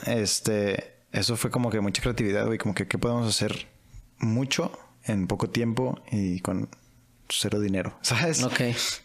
este, eso fue como que mucha creatividad y como que qué podemos hacer mucho en poco tiempo y con cero dinero, ¿sabes?